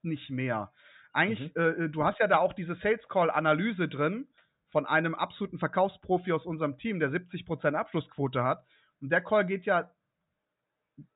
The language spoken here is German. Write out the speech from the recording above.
nicht mehr. Eigentlich, mhm. äh, du hast ja da auch diese Sales Call-Analyse drin von einem absoluten Verkaufsprofi aus unserem Team, der 70% Abschlussquote hat. Und der Call geht ja